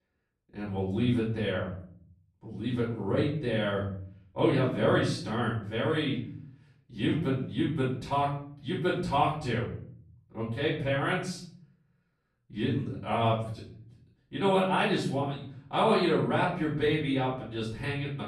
and we'll leave it there. We'll leave it right there. Oh yeah, very stern, very. You've been you've been talked you've been talked to, okay, parents. You. Uh, you know what? I just want I want you to wrap your baby up and just hang it in the